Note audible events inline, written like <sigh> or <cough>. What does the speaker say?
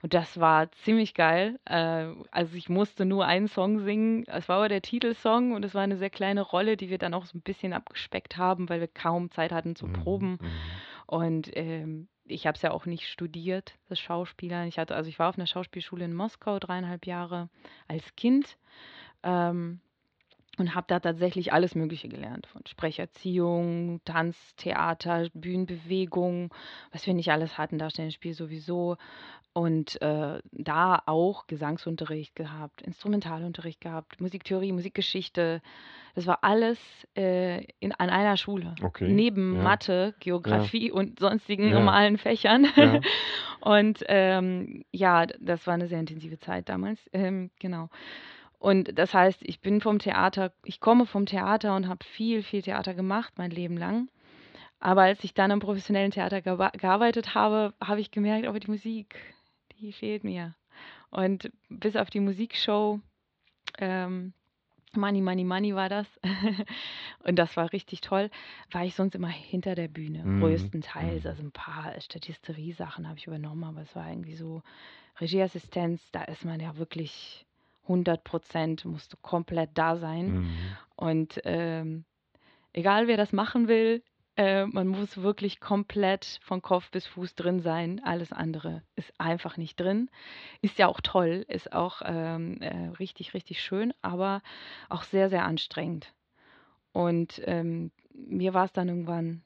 Und das war ziemlich geil. Äh, also, ich musste nur einen Song singen. Es war aber der Titelsong und es war eine sehr kleine Rolle, die wir dann auch so ein bisschen abgespeckt haben, weil wir kaum Zeit hatten zu proben. Und. Ähm, ich habe es ja auch nicht studiert, das Schauspielern. Ich, also ich war auf einer Schauspielschule in Moskau dreieinhalb Jahre als Kind ähm, und habe da tatsächlich alles Mögliche gelernt. Von Sprecherziehung, Tanz, Theater, Bühnenbewegung, was wir nicht alles hatten, da stehen Spiel sowieso. Und äh, da auch Gesangsunterricht gehabt, Instrumentalunterricht gehabt, Musiktheorie, Musikgeschichte. Das war alles äh, in, an einer Schule. Okay. Neben ja. Mathe, Geografie ja. und sonstigen ja. normalen Fächern. Ja. Und ähm, ja, das war eine sehr intensive Zeit damals. Ähm, genau. Und das heißt, ich bin vom Theater, ich komme vom Theater und habe viel, viel Theater gemacht mein Leben lang. Aber als ich dann im professionellen Theater ge- gearbeitet habe, habe ich gemerkt, aber die Musik. Fehlt mir und bis auf die Musikshow ähm, Money Money Money war das <laughs> und das war richtig toll. War ich sonst immer hinter der Bühne mm. größtenteils? Also ein paar statisterie sachen habe ich übernommen, aber es war irgendwie so: Regieassistenz, da ist man ja wirklich 100 Prozent, musste komplett da sein mm. und ähm, egal wer das machen will. Äh, man muss wirklich komplett von Kopf bis Fuß drin sein. Alles andere ist einfach nicht drin. Ist ja auch toll. Ist auch ähm, äh, richtig, richtig schön, aber auch sehr, sehr anstrengend. Und ähm, mir war es dann irgendwann